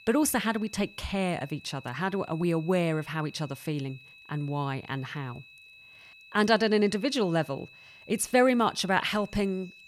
but also how do we take care of each other how do, are we aware of how each other are feeling and why and how and at an individual level it's very much about helping